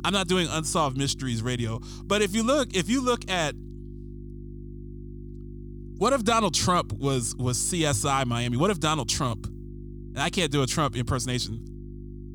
I'm not doing unsolved mysteries radio, but if you look, if you look at what if Donald Trump was, was CSI Miami, what if Donald Trump, and I can't do a Trump impersonation,